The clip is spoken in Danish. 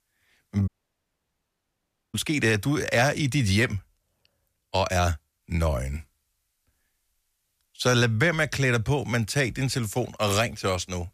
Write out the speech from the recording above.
skulle ske det, at du er i dit hjem og er nøgen. Så lad være med at klæde dig på, men tag din telefon og ring til os nu.